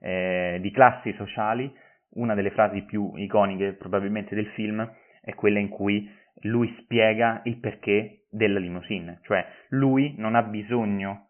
eh, di classi sociali, una delle frasi più iconiche probabilmente del film è quella in cui lui spiega il perché della limousine, cioè lui non ha bisogno